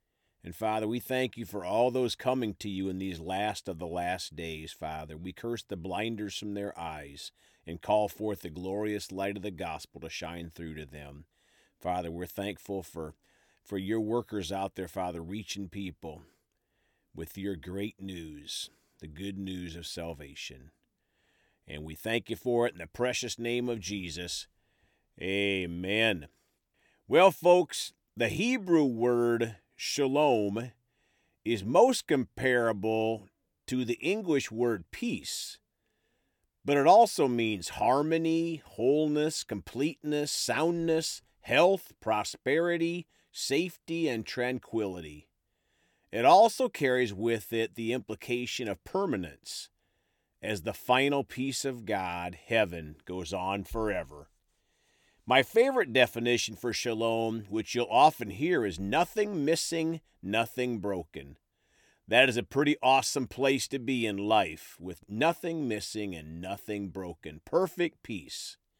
And Father, we thank you for all those coming to you in these last of the last days, Father. We curse the blinders from their eyes and call forth the glorious light of the gospel to shine through to them. Father, we're thankful for, for your workers out there, Father, reaching people with your great news, the good news of salvation. And we thank you for it in the precious name of Jesus. Amen. Well, folks, the Hebrew word. Shalom is most comparable to the English word peace, but it also means harmony, wholeness, completeness, soundness, health, prosperity, safety, and tranquility. It also carries with it the implication of permanence as the final peace of God, heaven, goes on forever my favorite definition for shalom which you'll often hear is nothing missing nothing broken that is a pretty awesome place to be in life with nothing missing and nothing broken perfect peace.